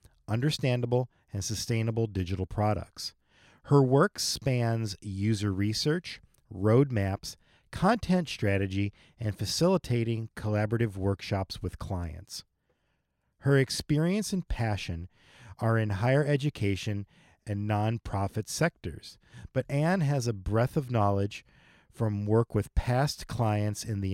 understandable and sustainable digital products her work spans user research roadmaps content strategy and facilitating collaborative workshops with clients her experience and passion are in higher education and nonprofit sectors, but Anne has a breadth of knowledge from work with past clients in the